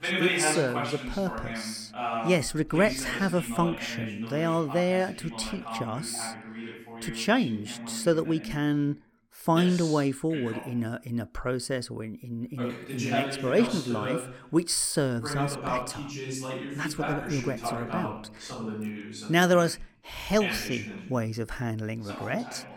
It serves a purpose. Yes, regrets have a function. They are there to teach us to change so that we can find a way forward in a in a process or in, in, in, in an exploration of life which serves us better. And that's what the regrets are about. Now there are Healthy ways of handling regret,